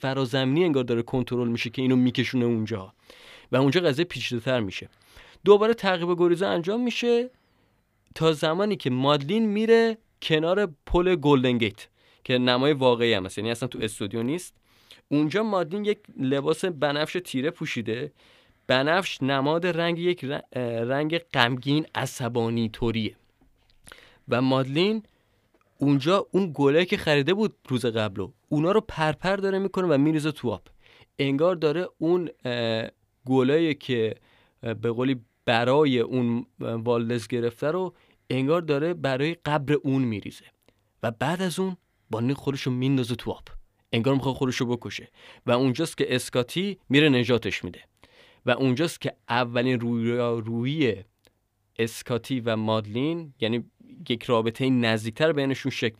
انگار داره کنترل میشه که اینو میکشونه اونجا و اونجا قضیه پیچیده تر میشه دوباره تعقیب گریزه انجام میشه تا زمانی که مادلین میره کنار پل گلدنگیت که نمای واقعی هم است یعنی اصلا تو استودیو نیست اونجا مادلین یک لباس بنفش تیره پوشیده بنفش نماد رنگ یک رنگ غمگین عصبانی طوریه. و مادلین اونجا اون گوله که خریده بود روز قبلو اونا رو پرپر پر داره میکنه و میریزه تو آب انگار داره اون گوله که به قولی برای اون والدز گرفته رو انگار داره برای قبر اون میریزه و بعد از اون بدن خودشو میندازه تو آب انگار میخواد خودشو بکشه و اونجاست که اسکاتی میره نجاتش میده و اونجاست که اولین روی روی اسکاتی و مادلین یعنی یک رابطه نزدیکتر بینشون